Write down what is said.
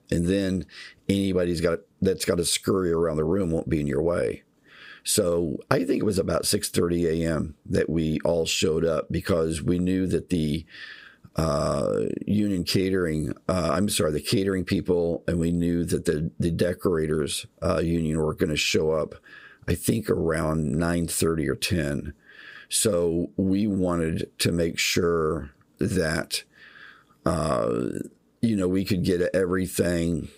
and then anybody's got that's got a scurry around the room won't be in your way so i think it was about 6 30 a.m that we all showed up because we knew that the uh, union catering, uh, I'm sorry, the catering people, and we knew that the the decorators uh, union were going to show up, I think, around 9 30 or 10. So we wanted to make sure that, uh, you know, we could get everything,